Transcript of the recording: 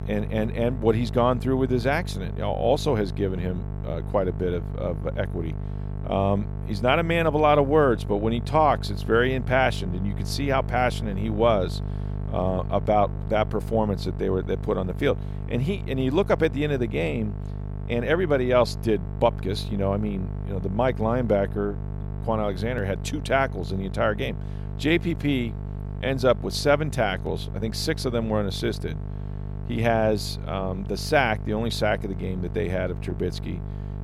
and, and, and what he's gone through with his accident also has given him uh, quite a bit of, of equity. Um, he's not a man of a lot of words, but when he talks, it's very impassioned. And you could see how passionate he was uh, about that performance that they, were, they put on the field. And he and you look up at the end of the game, and everybody else did bupkis. You know, I mean, you know, the Mike linebacker, Quan Alexander, had two tackles in the entire game. JPP ends up with seven tackles. I think six of them were unassisted. He has um, the sack, the only sack of the game that they had of Trubisky.